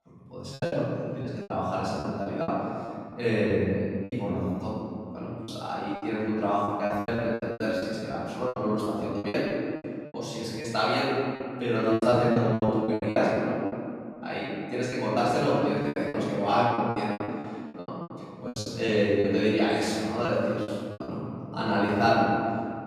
porque puede ser, ¿no? Tienes que trabajar esa mentalidad. Y por lo tanto, bueno, pues ahí tienes un trabajo que hacer de entender si es que la persona no lo está haciendo bien o si es que está bien, pero no lo está haciendo como tú querías. Bueno, ahí tienes que contárselo o tienes que decir, no, es que lo haga como quiera, ¿no? Pues yo te diría eso, ¿no? De decir, bueno, analizarlo.